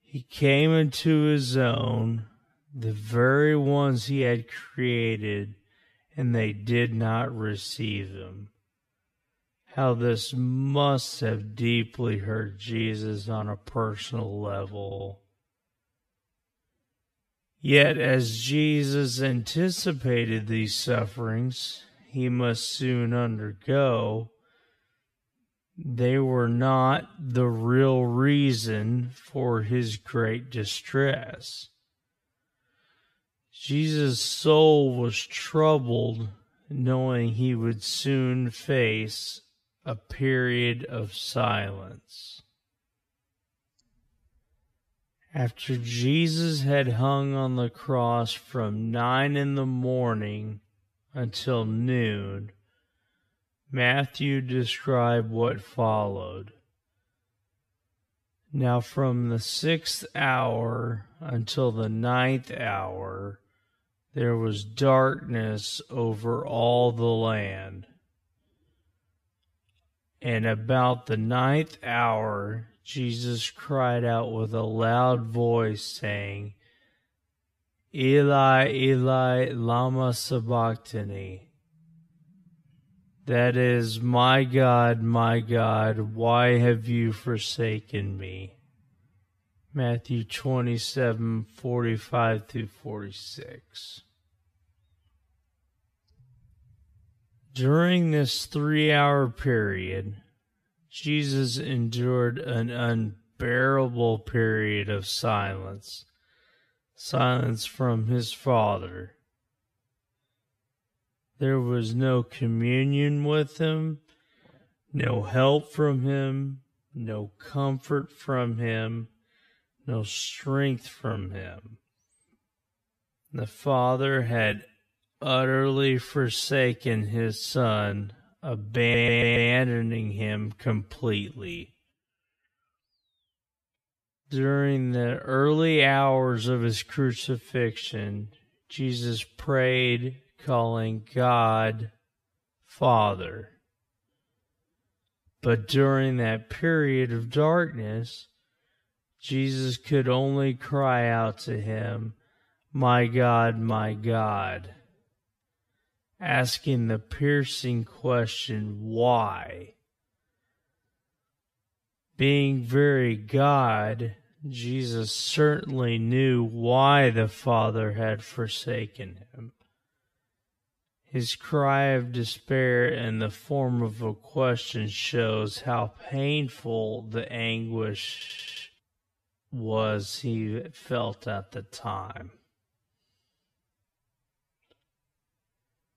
He came into his own, the very ones he had created, and they did not receive him. How this must have deeply hurt Jesus on a personal level. Yet as Jesus anticipated these sufferings he must soon undergo, they were not the real reason for his great distress. Jesus' soul was troubled, knowing he would soon face a period of silence. After Jesus had hung on the cross from nine in the morning until noon, Matthew described what followed. Now, from the sixth hour until the ninth hour, there was darkness over all the land. And about the ninth hour, Jesus cried out with a loud voice, saying, Eli, Eli, Lama Sabachthani. That is, My God, my God, why have you forsaken me? Matthew 27:45-46 During this 3-hour period, Jesus endured an unbearable period of silence, silence from his Father. There was no communion with him, no help from him, no comfort from him, no strength from him. The Father had utterly forsaken his son, abandoning him completely. During the early hours of his crucifixion, Jesus prayed, calling God, "Father, but during that period of darkness, Jesus could only cry out to him, My God, my God, asking the piercing question, Why? Being very God, Jesus certainly knew why the Father had forsaken him. His cry of despair in the form of a question shows how painful the anguish was he felt at the time.